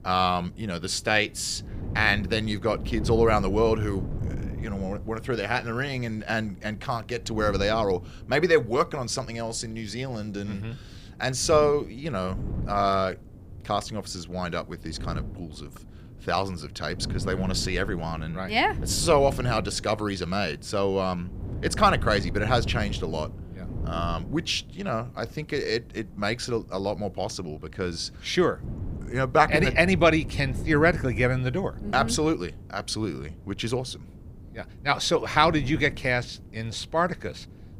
um you know the states and then you've got kids all around the world who, you know, want to throw their hat in the ring and, and, and can't get to wherever they are, or maybe they're working on something else in New Zealand, and mm-hmm. and so you know, uh, casting officers wind up with these kind of pools of thousands of tapes because they want to see everyone, and right. yeah. it's so often how discoveries are made. So um, it's kind of crazy, but it has changed a lot, yeah. Um, which you know, I think it it makes it a, a lot more possible because sure. You know, back Any, in the... anybody can theoretically get in the door. Mm-hmm. Absolutely, absolutely, which is awesome. Yeah. Now, so how did you get cast in Spartacus?